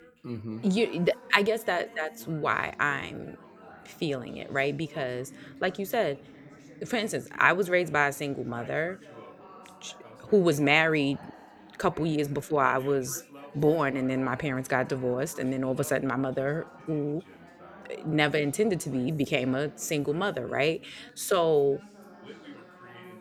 you, th- I guess that that's why I'm feeling it, right? Because, like you said, for instance, I was raised by a single mother who was married a couple years before I was born, and then my parents got divorced, and then all of a sudden my mother who. Never intended to be, became a single mother, right? So,